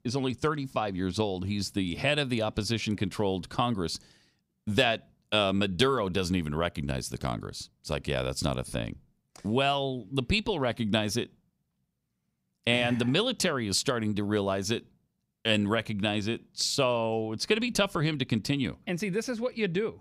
is only 35 years old. He's the head of the opposition-controlled Congress that uh, Maduro doesn't even recognize the Congress. It's like, yeah, that's not a thing. Well, the people recognize it, and yeah. the military is starting to realize it. And recognize it. So it's going to be tough for him to continue. And see, this is what you do,